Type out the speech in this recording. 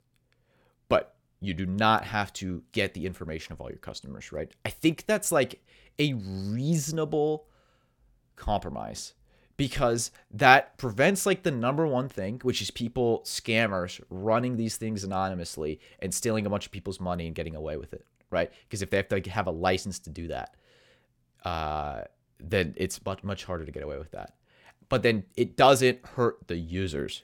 you do not have to get the information of all your customers right i think that's like a reasonable compromise because that prevents like the number one thing which is people scammers running these things anonymously and stealing a bunch of people's money and getting away with it right because if they have to like have a license to do that uh, then it's much much harder to get away with that but then it doesn't hurt the users